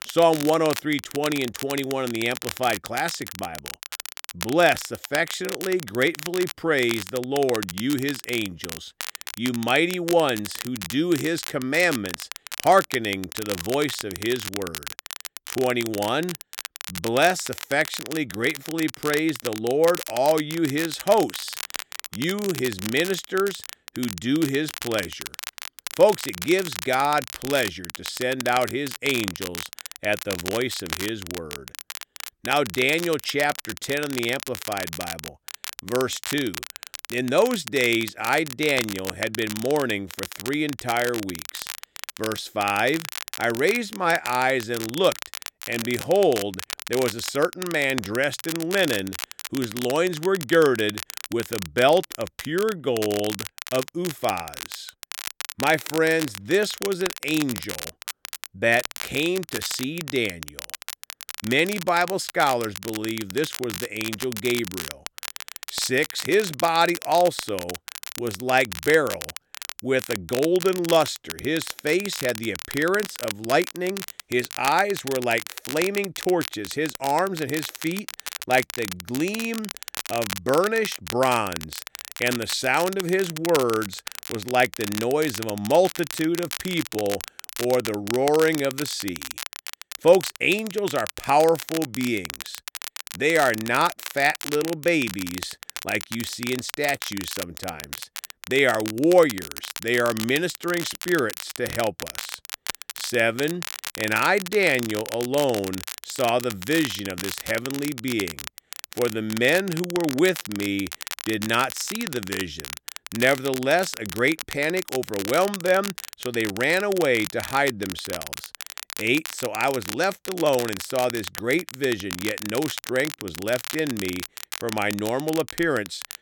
psalm 103:20 20, and 21 in the amplified classic bible bless affectionately gratefully praise the lord you his angels you mighty ones who do his commandments Hearkening to the voice of his word. 21. Bless, affectionately, gratefully praise the Lord, all you his hosts, you his ministers who do his pleasure. Folks, it gives God pleasure to send out his angels at the voice of his word. Now, Daniel chapter 10 in the Amplified Bible, verse 2. In those days I, Daniel, had been mourning for three entire weeks. Verse 5 I raised my eyes and looked, and behold, there was a certain man dressed in linen whose loins were girded with a belt of pure gold of Uphaz. My friends, this was an angel that came to see Daniel. Many Bible scholars believe this was the angel Gabriel. 6. His body also was like beryl. With a golden luster. His face had the appearance of lightning. His eyes were like flaming torches. His arms and his feet like the gleam of burnished bronze. And the sound of his words was like the noise of a multitude of people or the roaring of the sea. Folks, angels are powerful beings. They are not fat little babies like you see in statues sometimes. They are warriors they are ministering spirits to help us 7 and I Daniel alone saw the vision of this heavenly being for the men who were with me did not see the vision nevertheless a great panic overwhelmed them so they ran away to hide themselves 8 so I was left alone and saw this great vision yet no strength was left in me for my normal appearance